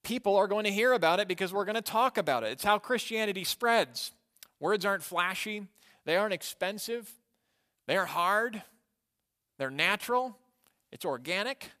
People are going to hear about it because we're going to talk about it. It's how Christianity spreads. Words aren't flashy. They aren't expensive. They're hard. They're natural. It's organic.